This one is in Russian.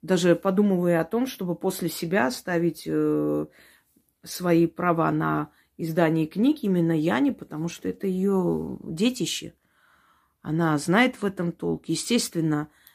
даже подумываю о том, чтобы после себя оставить свои права на Издание книг именно Яни, потому что это ее детище. Она знает в этом толк. Естественно,